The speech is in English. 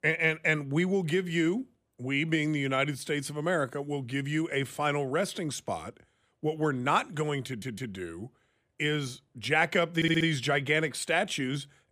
And, and, and we will give you, we being the United States of America, will give you a final resting spot. What we're not going to do is jack up these gigantic statues